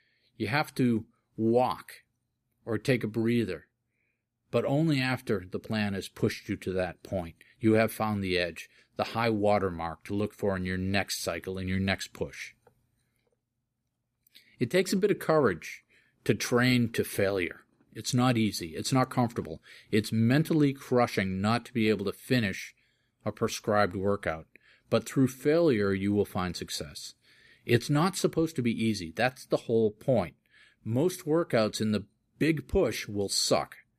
you have to walk or take a breather but only after the plan has pushed you to that point you have found the edge the high water mark to look for in your next cycle in your next push it takes a bit of courage to train to failure it's not easy it's not comfortable it's mentally crushing not to be able to finish a prescribed workout but through failure you will find success it's not supposed to be easy. That's the whole point. Most workouts in the big push will suck.